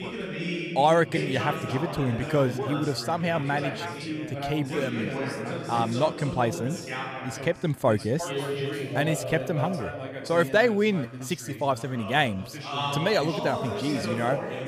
I reckon you have to give it to him because he would have somehow managed to keep them um, not complacent, he's kept them focused. And it's kept them hungry. So if they win 65, 70 games, to me, I look at that and I think, geez, you know,